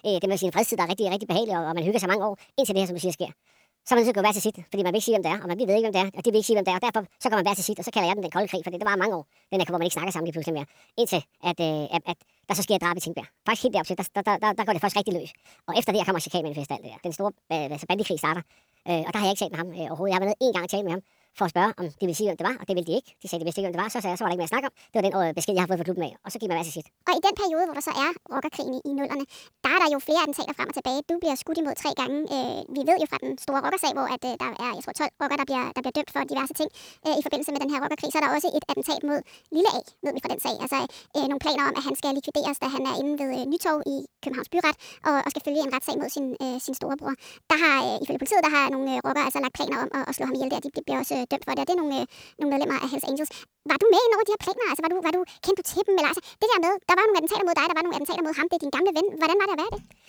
øh, det med en fredstid, der er rigtig, rigtig behagelig, og, og man hygger sig mange år, indtil det her, som du siger, sker så er man nødt til at gå til sit, fordi man vil ikke sige, hvem det er, og man, vi ved ikke, hvem det er, og de vil ikke sige, hvem det er, og derfor så går man hver til sit, og så kalder jeg den den kolde krig, for det, var mange år, den der, hvor man ikke snakker sammen lige pludselig mere, indtil at, at, at, at der så sker et drab i Tingbjerg. Faktisk helt derop til, der, der, der, der, går det først rigtig løs. Og efter det, jeg kommer og alt det der. Den store bandikrig starter, og der har jeg ikke talt med ham overhovedet. Jeg har været nede en gang og talt med ham, for at spørge, om de ville sige, hvem det var, og det ville de ikke. De sagde, de vidste ikke, hvem det var. Så sagde jeg, så var der ikke mere at snakke om. Det var den året besked, jeg har fået fra klubben af. Og så gik man masser. sit. Og i den periode, hvor der så er rockerkrigen i nullerne, der er der jo flere attentater frem og tilbage. Du bliver skudt imod tre gange. Vi ved jo fra den store rockersag, hvor at der er jeg tror 12 rockere, der bliver, der bliver dømt for diverse ting i forbindelse med den her rockerkrig. Så er der også et attentat mod Lille A, ved vi fra den sag. Altså nogle planer om, at han skal likvideres, da han er inde ved Nytorv i Københavns byret og, og skal følge en retssag mod sin øh, sin storebror. Der har øh, ifølge politiet der har nogle øh, rockere altså lagt planer om at, at slå ham ihjel der. de, de bliver også øh, dømt for det. Og det er nogle øh, nogle medlemmer af Hells Angels. Var du med ind over de her planer? Altså var du var du kendte du tippen? Eller altså det der med der var jo nogle attentater mod dig der var nogle attentater mod ham det er din gamle ven hvordan var det at være det?